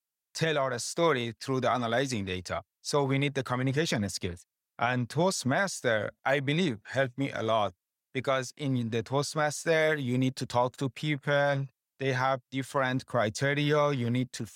tell our story through the analyzing data. So we need the communication skills. And Toastmaster, I believe, helped me a lot because in the Toastmaster, you need to talk to people. They have different criteria. You need to